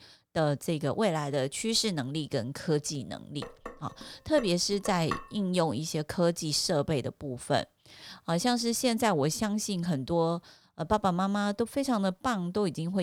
的这个未来的趋势能力跟科技能力啊、哦，特别是在应用一些科技设备的部分，好、哦、像是现在我相信很多呃爸爸妈妈都非常的棒，都已经